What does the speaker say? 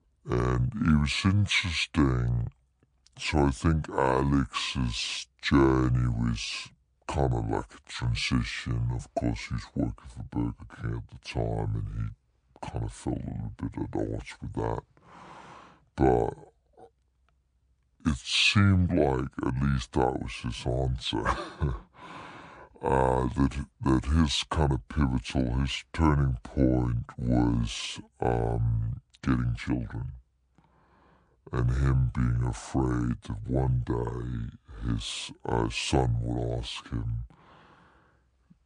and it was interesting so i think alex's journey was kind of like a transition of course he was working for burger king at the time and he kind of felt a little bit at odds with that but it seemed like at least that was his answer, uh, that, that his kind of pivotal, his turning point was um, getting children and him being afraid that one day his uh, son would ask him,